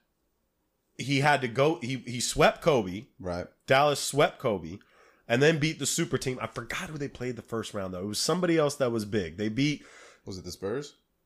he had to go. He he swept Kobe. Right. Dallas swept Kobe, and then beat the super team. I forgot who they played the first round though. It was somebody else that was big. They beat. Was it the Spurs?